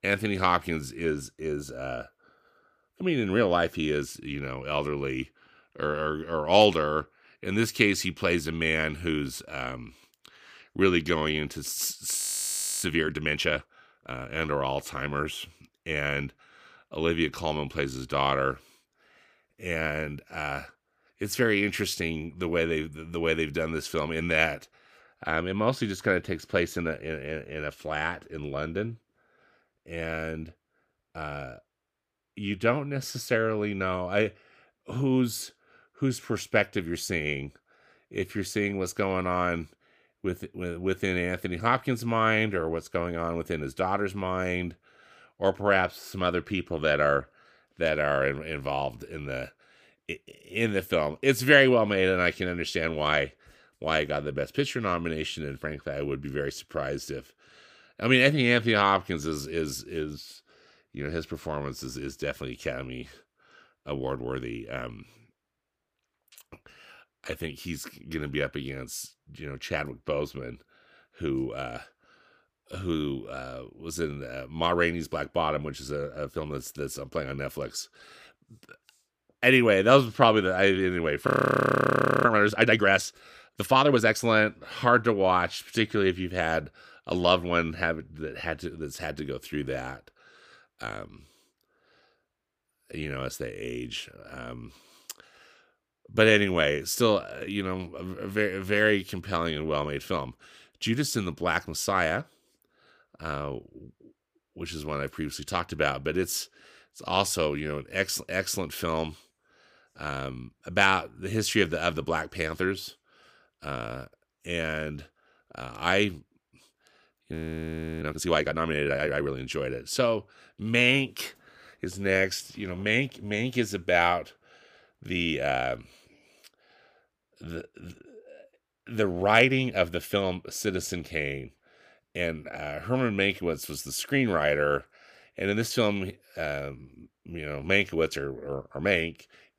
Anthony Hopkins is is, uh, I mean, in real life he is you know elderly. Or, or older, Alder. In this case, he plays a man who's um, really going into s- severe dementia uh, and or Alzheimer's. And Olivia Colman plays his daughter. And uh, it's very interesting the way they the way they've done this film in that um, it mostly just kind of takes place in a in, in a flat in London, and uh, you don't necessarily know I who's whose perspective you're seeing, if you're seeing what's going on with, with, within Anthony Hopkins mind or what's going on within his daughter's mind, or perhaps some other people that are, that are involved in the, in the film. It's very well made. And I can understand why, why I got the best picture nomination. And frankly, I would be very surprised if, I mean, I think Anthony Hopkins is, is, is, you know, his performance is, is definitely Academy award worthy, um, I think he's going to be up against, you know, Chadwick Boseman, who, uh, who, uh, was in uh, Ma Rainey's Black Bottom, which is a, a film that's, that's playing on Netflix. Anyway, that was probably the, anyway, Front Runners, I digress. The father was excellent, hard to watch, particularly if you've had a loved one have that had to, that's had to go through that, um, you know, as they age, um, but anyway still you know a very a very compelling and well-made film Judas and the Black Messiah uh which is one I previously talked about but it's it's also you know an ex- excellent film um about the history of the of the Black Panthers uh and uh, I you know can see why I got nominated I I really enjoyed it so Mank is next you know Mank Mank is about the, uh, the the the writing of the film Citizen Kane, and uh, Herman Mankiewicz was the screenwriter, and in this film, um, you know Mankiewicz or, or, or Mank